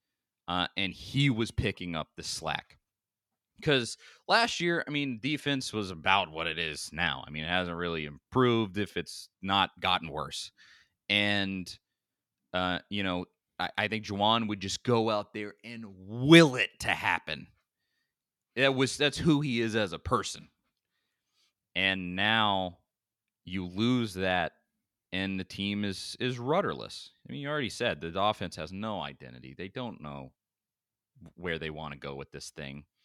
Uh, and he was picking up the slack because last year, I mean, defense was about what it is now. I mean, it hasn't really improved if it's not gotten worse. And uh, you know, I, I think Juwan would just go out there and will it to happen. That was that's who he is as a person. And now you lose that. And the team is is rudderless. I mean, you already said that the offense has no identity. They don't know where they want to go with this thing.